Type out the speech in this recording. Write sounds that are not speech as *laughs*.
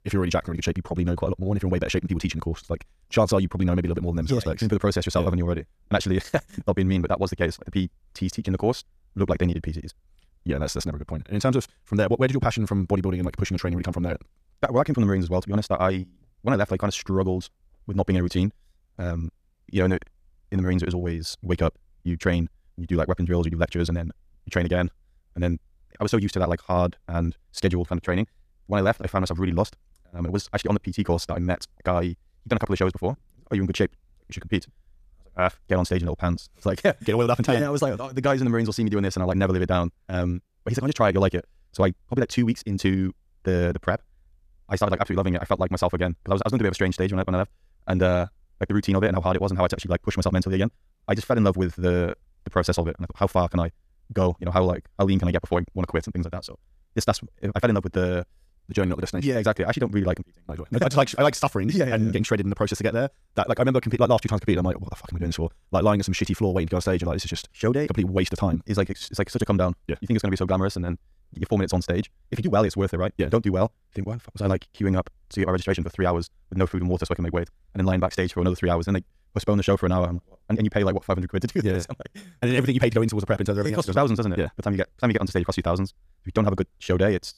if you're already jacked in really good shape, you probably know quite a lot more. And if you're in way better shape than people teaching the course, it's like, chance are you probably know maybe a little bit more than them. In yeah, respect, makes... the process yourself, yeah. haven't you already? And actually, *laughs* not being mean, but that was the case. Like the PTs teaching the course looked like they needed pts yeah, that's that's never a good point. And in terms of from there, what where did your passion from bodybuilding and like pushing and training really come from there? Yeah. That, well, I came from the Marines as well. To be honest, that I when I left, I kind of struggled with not being in a routine. Um, you know, in the in the Marines, it was always wake up, you train, and you do like weapon drills, you do lectures, and then you train again. And then I was so used to that, like hard and scheduled kind of training when i left i found myself really lost um, and it was actually on the pt course that i met a guy he'd done a couple of shows before are oh, you in good shape you should compete i was like get on stage in little pants it's like yeah *laughs* get oiled up and tight yeah i was like oh, the guys in the marines will see me doing this and i'll like never live it down um but he's like i'll oh, just try it you'll like it so i probably like two weeks into the the prep I started like absolutely loving it. I felt like myself again because I was I was going to be of a strange stage when I when I left and uh, like the routine of it and how hard it was and how I to actually like push myself mentally again. I just fell in love with the the process of it and I thought how far can I go? You know, how like how lean can I get before I want to quit and things like that. So this that's I fell in love with the the journey not the destination. Yeah, exactly. I actually don't really like them. I, enjoy. I I just like I like suffering yeah, yeah, and yeah. getting shredded in the process to get there. That like I remember compete like last two times I competed. I'm like, what the fuck am I doing this for? Like lying on some shitty floor waiting to go on stage. And like this is just show day, complete waste of time. Is like it's, it's like such a comedown. Yeah, you think it's going to be so glamorous, and then you're four minutes on stage. If you do well, it's worth it, right? Yeah. You don't do well. You think why the fuck was I like queuing up to so get my registration for three hours? With no food and water, so I can make weight, and then lying backstage for another three hours, and they postpone the show for an hour, I'm like, what? and and you pay like what five hundred quid to do this, yeah. and then everything you pay to go in towards the prep in terms of everything it costs else, you doesn't... thousands, doesn't it? Yeah, but time you get by the time you get onto stage, it costs you thousands. If you don't have a good show day, it's,